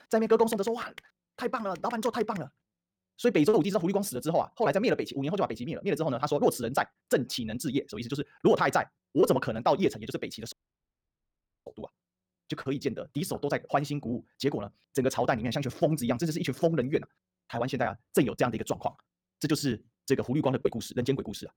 在那面歌功颂德说，说哇。太棒了，老板做太棒了。所以北周武帝知道胡律光死了之后啊，后来在灭了北齐五年后就把北齐灭了。灭了之后呢，他说：“若此人在，朕岂能置业？什么意思？就是如果他还在我，怎么可能到邺城，也就是北齐的首都啊？就可以见得敌手都在欢欣鼓舞。结果呢，整个朝代里面像一群疯子一样，甚至是一群疯人院啊，台湾现在啊，正有这样的一个状况。这就是这个胡绿光的鬼故事，人间鬼故事啊